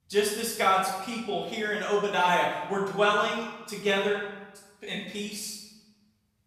Just as God's people here in Obadiah were dwelling together in peace,